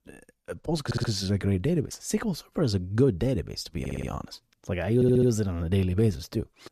Postgres is a great database. SQL Server is a good database, to be honest. It's like I use it on a daily basis, too.